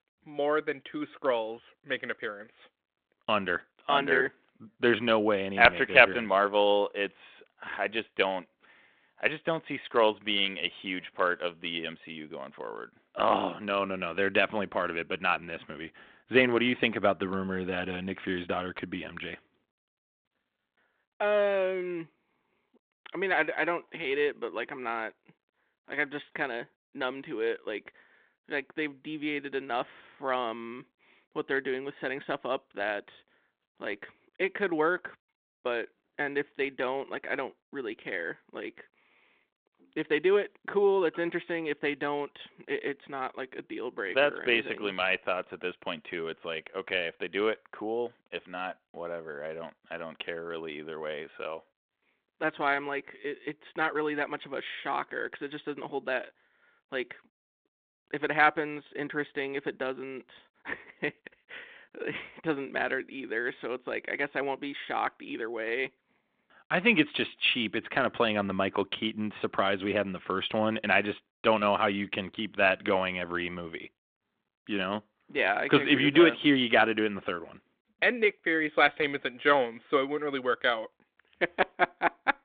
more than two scrolls make an appearance. Under under, there's no way any after make Captain an appearance. Marvel. It's I just don't. I just don't see Skrulls being a huge part of the MCU going forward. Oh, no, no, no. They're definitely part of it, but not in this movie. Zane, what do you think about the rumor that uh, Nick Fury's daughter could be MJ? Um, I mean, I, I don't hate it, but, like, I'm not... Like, I'm just kind of numb to it. Like, Like, they've deviated enough from what they're doing with setting stuff up that, like, it could work, but... And if they don't, like, I don't really care, like... If they do it, cool, it's interesting. If they don't, it's not like a deal breaker. That's or basically my thoughts at this point too. It's like, okay, if they do it, cool. If not, whatever. I don't I don't care really either way, so That's why I'm like it, it's not really that much of a shocker cuz it just doesn't hold that like if it happens, interesting. If it doesn't, it doesn't matter either. So it's like I guess I won't be shocked either way. I think it's just cheap. It's kind of playing on the Michael Keaton surprise we had in the first one. And I just don't know how you can keep that going every movie. You know? Yeah. Because if you that. do it here, you got to do it in the third one. And Nick Fury's last name isn't Jones, so it wouldn't really work out.